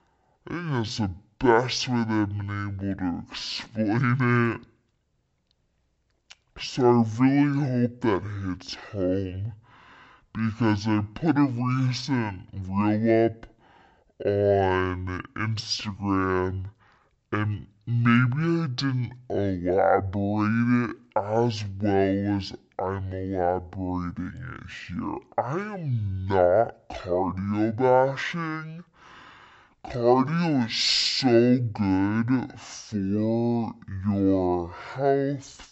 I think that's the best way that I've been able to explain it. So I really hope that hits home because I put a recent reel up on Instagram. And maybe I didn't elaborate it as well as I'm elaborating it here. I am not cardio bashing. Cardio is so good for your health,